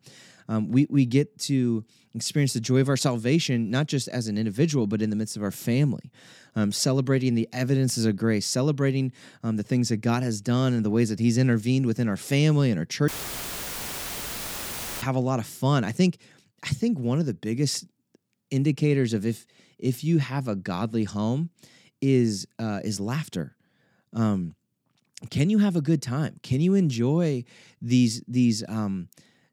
Um, we we get to experience the joy of our salvation, not just as an individual, but in the midst of our family. Um, celebrating the evidences of grace celebrating um, the things that god has done and the ways that he's intervened within our family and our church have a lot of fun i think i think one of the biggest indicators of if if you have a godly home is uh is laughter um can you have a good time can you enjoy these these um